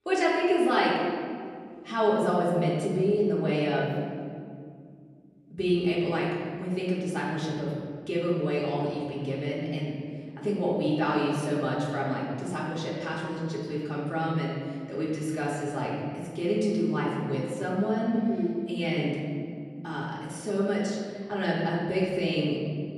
Which I think is like how it was always meant to be in the way of being able, like, when we think of discipleship of giving away all that you've been given. And I think what we value so much from like discipleship, past relationships we've come from and that we've discussed is like it's getting to do life with someone. Mm-hmm. And uh, it's so much, I don't know, a big thing